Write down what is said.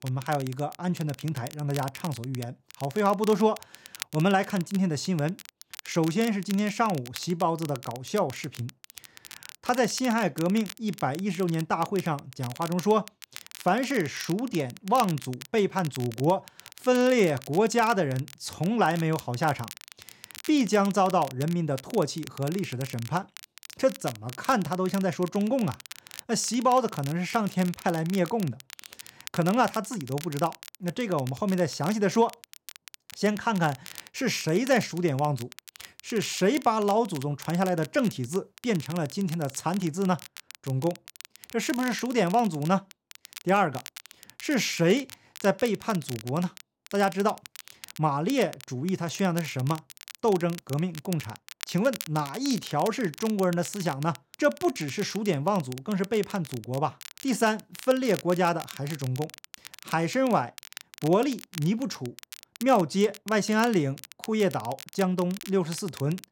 我们还有一个安全的平台让大家畅所欲言。好，废话不多说，我们来看今天的新闻。首先是今天上午席包子的搞笑视频，他在辛亥革命一百一十周年大会上讲话中说：“凡是数典忘祖、背叛祖国、分裂国家的人，从来没有好下场。”必将遭到人民的唾弃和历史的审判，这怎么看他都像在说中共啊！那习包子可能是上天派来灭共的，可能啊他自己都不知道。那这个我们后面再详细的说。先看看是谁在数典忘祖，是谁把老祖宗传下来的正体字变成了今天的残体字呢？中共，这是不是数典忘祖呢？第二个，是谁在背叛祖国呢？大家知道马列主义它宣扬的是什么？斗争革命共产，请问哪一条是中国人的思想呢？这不只是数典忘祖，更是背叛祖国吧。第三，分裂国家的还是中共。海参崴、伯利尼布楚、庙街、外兴安岭、库页岛、江东六十四屯